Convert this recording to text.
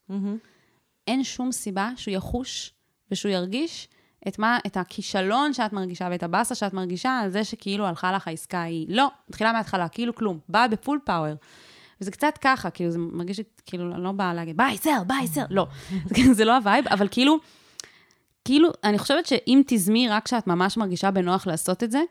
mm-hmm. אין שום סיבה שהוא יחוש ושהוא ירגיש את מה, את הכישלון שאת מרגישה ואת הבאסה שאת מרגישה, על זה שכאילו הלכה לך העסקה היא לא, התחילה מההתחלה, כאילו כלום, באה בפול פאוור. וזה קצת ככה, כאילו זה מרגיש לי, כאילו, אני לא באה להגיד ביי, זהו, ביי, זהו. לא, זה לא הווייב, אבל כאילו, כאילו, אני חושבת שאם תזמי רק כשאת ממש מרגישה בנוח לעשות את זה,